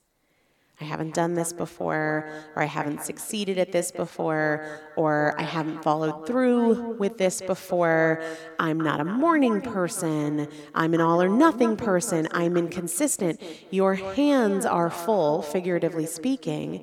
I haven't done this before, or I haven't succeeded at this before, or I haven't followed through with this before. I'm not a morning person. I'm an all or nothing person. I'm inconsistent. Your hands are full, figuratively speaking,